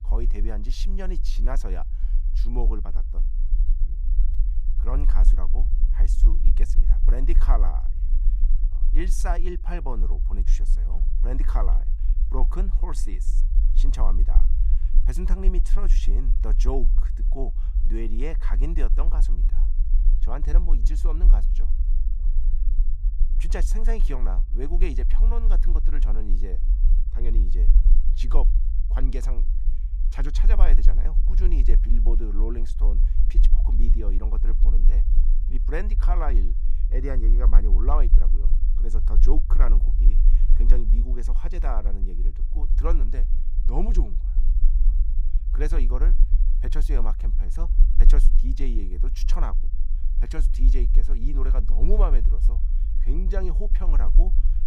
거의 데뷔한지 10년이 지나서야 주목을 받았던 그런 가수라고 할수 있겠습니다. 브랜디 칼라이 1418번으로 보내주셨어요. 브랜디 칼라이 브로큰 홀시스 신청합니다. 배순탁님이 틀어주신 The j o k 듣고 뇌리에 각인되었던 가수입니다. 저한테는 뭐 잊을 수 없는 가수죠. 진짜 생생히 기억나. 외국의 이제 평론 같은 것들을 저는 이제 당연히 이제 직업 관계상 자주 찾아봐야 되잖아요. 꾸준히 이제 빌보드, 롤링스톤, 피치포크 미디어 이런 것들을 보는데 이브랜디 칼라일에 대한 얘기가 많이 올라와 있더라고요. 그래서 The j o k 라는 곡이 굉장히 미국에서 화제다라는 얘기를 듣고 들었는데 너무 좋은 거야. 그래서 이거를 배철수의 음악 캠프에서 배철수 DJ에게도 추천하고 배철수 DJ께서 이 노래가 너무 마음에 들어서 굉장히 호평을 하고